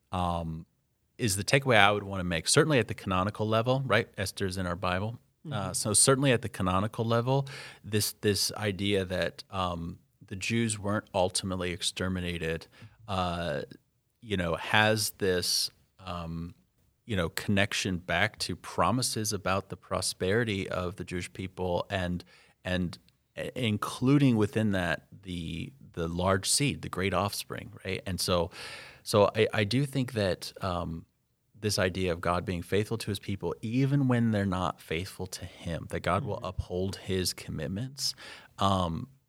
um, is the takeaway I would want to make certainly at the canonical level right esther 's in our Bible mm-hmm. uh, so certainly at the canonical level this this idea that um, the Jews weren't ultimately exterminated, uh, you know. Has this um, you know connection back to promises about the prosperity of the Jewish people, and and including within that the the large seed, the great offspring, right? And so, so I, I do think that um, this idea of God being faithful to His people, even when they're not faithful to Him, that God mm-hmm. will uphold His commitments, um,